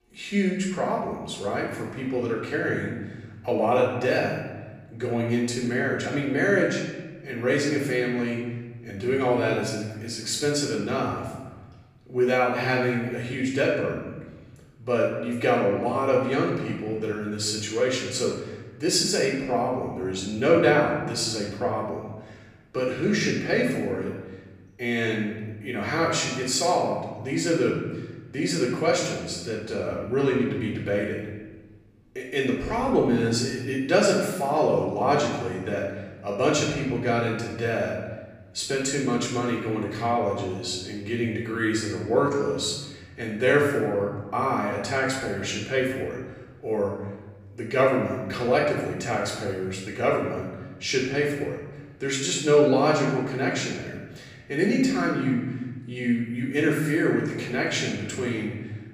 huge problems, right, for people that are carrying a lot of debt going into marriage. I mean, marriage and raising a family and doing all that is is expensive enough without having a huge debt burden but you've got a lot of young people that are in this situation so this is a problem there is no doubt this is a problem but who should pay for it and you know how it should get solved these are the these are the questions that uh, really need to be debated and the problem is it, it doesn't follow logically that a bunch of people got into debt spent too much money going to colleges and getting degrees that are worthless and therefore I a taxpayer should pay for it or the government collectively taxpayers, the government should pay for it. there's just no logical connection there and anytime you you you interfere with the connection between